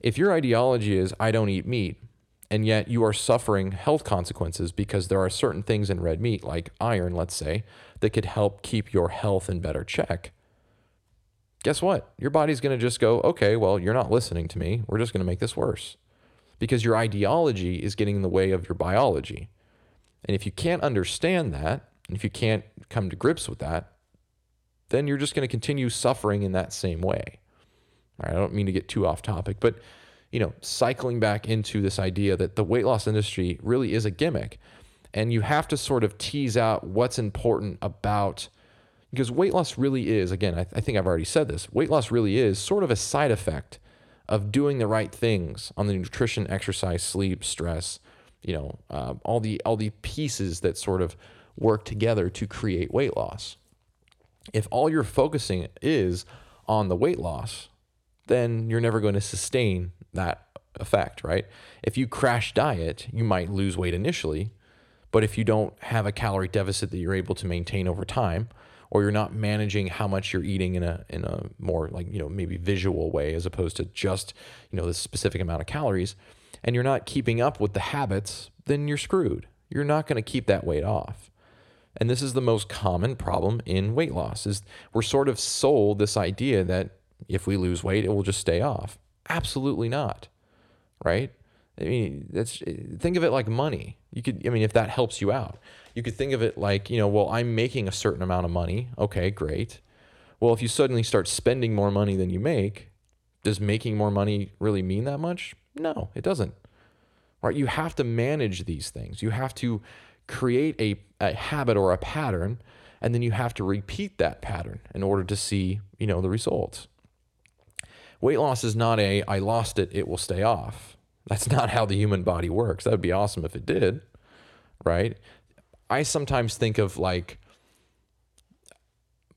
If your ideology is, I don't eat meat, and yet you are suffering health consequences because there are certain things in red meat, like iron, let's say, that could help keep your health in better check. Guess what? Your body's going to just go, "Okay, well, you're not listening to me. We're just going to make this worse." Because your ideology is getting in the way of your biology. And if you can't understand that, and if you can't come to grips with that, then you're just going to continue suffering in that same way. All right, I don't mean to get too off topic, but you know, cycling back into this idea that the weight loss industry really is a gimmick, and you have to sort of tease out what's important about because weight loss really is, again, I, th- I think I've already said this. Weight loss really is sort of a side effect of doing the right things on the nutrition, exercise, sleep, stress, you know, uh, all the all the pieces that sort of work together to create weight loss. If all you're focusing is on the weight loss, then you're never going to sustain that effect, right? If you crash diet, you might lose weight initially, but if you don't have a calorie deficit that you're able to maintain over time or you're not managing how much you're eating in a, in a more like you know maybe visual way as opposed to just you know the specific amount of calories and you're not keeping up with the habits then you're screwed you're not going to keep that weight off and this is the most common problem in weight loss is we're sort of sold this idea that if we lose weight it will just stay off absolutely not right I mean that's, think of it like money. You could I mean if that helps you out. You could think of it like, you know, well, I'm making a certain amount of money. Okay, great. Well, if you suddenly start spending more money than you make, does making more money really mean that much? No, it doesn't. Right? You have to manage these things. You have to create a a habit or a pattern and then you have to repeat that pattern in order to see, you know, the results. Weight loss is not a I lost it, it will stay off that's not how the human body works that would be awesome if it did right i sometimes think of like